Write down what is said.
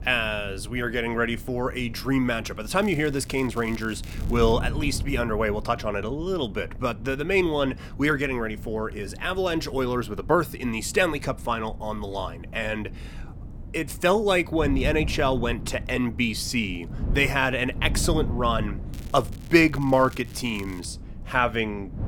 as we are getting ready for a dream matchup by the time you hear this Canes Rangers will at least be underway we'll touch on it a little bit but the the main one we are getting ready for is Avalanche Oilers with a berth in the Stanley Cup final on the line? And it felt like when the NHL went to NBC, they had an excellent run of big market teams having